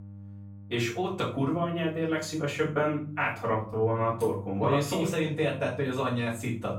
és ott a kurva anyád érleg szívesebben átharapta volna a torkon. Vagy szó szerint értett, hogy az anyád szittad